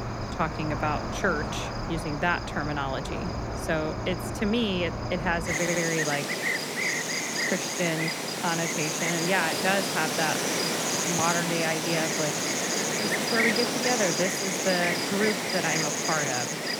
Talking about church using that terminology. So it's to me, it, it has a very like Christian connotation. And yeah, it does have that modern day idea of like, this is where we get together. This is the group that I'm a part of.